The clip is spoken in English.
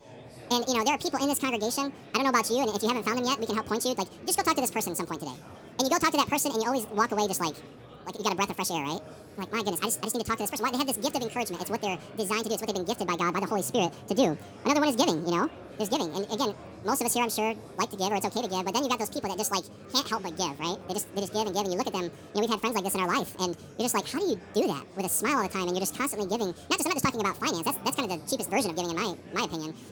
and you know there are people in this congregation i don't know about you and if you haven't found them yet we can help point you like you just go talk to this person at some point today and you go talk to that person and you always walk away just like like you got a breath of fresh air right they're like my goodness i just i just need to talk to this person why they have this gift of encouragement it's what they're designed to do it's what they've been gifted by god by the holy spirit to do another one is giving you know there's giving and again most of us here i'm sure like to give or it's okay to give but then you've got those people that just like can't help but give right they just they just give and give and you look at them you know we've had friends like this in our life and you're just like how do you do that with a smile all the time and you're just constantly giving, not just, I'm not just talking about finance. That's, that's kind of the cheapest version of giving in my, my opinion,